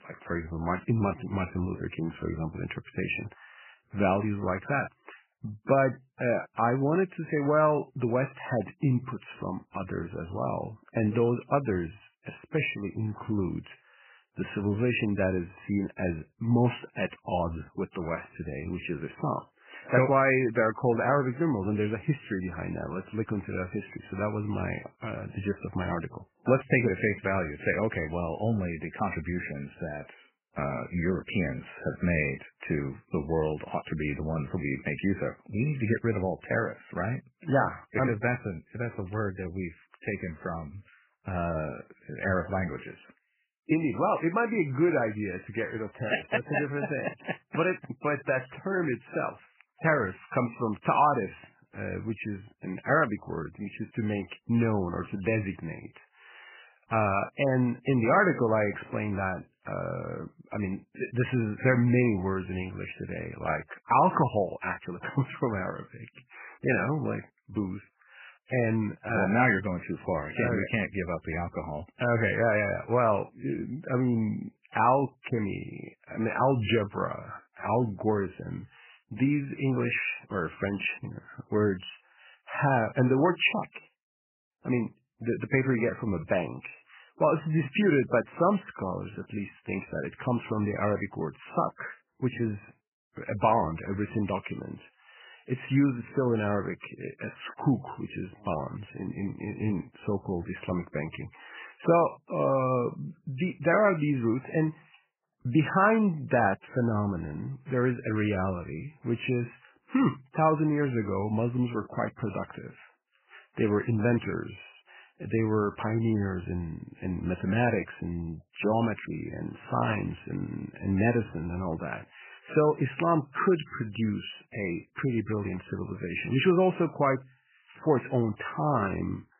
like for example Martin in Martin Luther King's for example, interpretation values like that. But uh, I wanted to say, well, the West had inputs from others as well, and those others especially include the civilization that is seen as most at odds with the West today, which is Islam. That's so, why they are called Arabic numerals, and there's a history behind that. Let's look into that history. So that was my uh, the gist of my article. Let's take it at face value and say, okay, well, only the contributions that uh, Europeans have made to the world ought to be the ones that we make use of. We need to get rid of all tariffs, right? Yeah, because I'm, that's a that's a word that we've taken from uh, the Arab languages. Indeed. Well, it might be a good idea to get rid of tariffs. That's a different thing. But it but that term itself. Tariff comes from ta'arif, uh, which is an Arabic word, which is to make known or to designate. Uh, and in the article, I explained that. Uh, I mean, this is there are many words in English today, like alcohol, actually comes from Arabic, you know, like booze. And uh, well, now you're going too far. I can't, okay. We can't give up the alcohol. Okay. Yeah, yeah. Yeah. Well, I mean, alchemy. I mean, algebra, algorithm. These English or French you know, words have, and the word check. I mean, the the paper you get from a bank. Well, it's disputed, but some scholars at least think that it comes from the Arabic word suk, which is a bond, a written document. It's used still in Arabic as sukuk, which is bonds in in in so called Islamic banking. So uh, the, there are these roots and. Behind that phenomenon there is a reality, which is, hmm, thousand years ago Muslims were quite productive. They were inventors, they were pioneers in, in mathematics and geometry and science and, and medicine and all that. So Islam could produce a pretty brilliant civilization, which was also quite for its own time